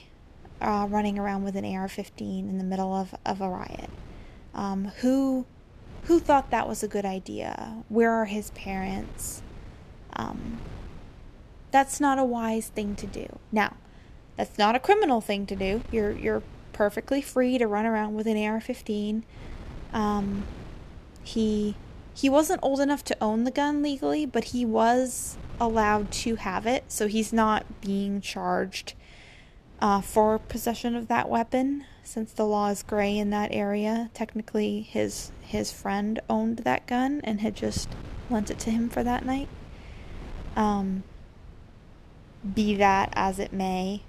uh, running around with an AR fifteen in the middle of, of a riot? Um, who who thought that was a good idea? Where are his parents? Um, that's not a wise thing to do. Now, that's not a criminal thing to do. You're you're perfectly free to run around with an AR fifteen. Um, he he wasn't old enough to own the gun legally, but he was allowed to have it so he's not being charged uh, for possession of that weapon since the law is gray in that area technically his his friend owned that gun and had just lent it to him for that night um, be that as it may